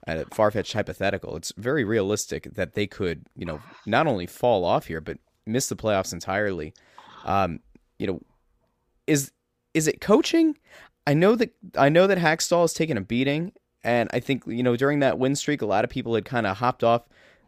a far fetched hypothetical. It's very realistic that they could you know not only fall off here but miss the playoffs entirely. Um, you know, is is it coaching? I know, that, I know that hackstall has taken a beating and i think you know during that win streak a lot of people had kind of hopped off